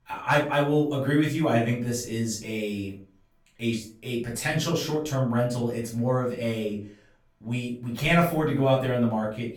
I I will agree with you. I think this is a a, a potential short term rental. It's more of a we we can't afford to go out there in the market.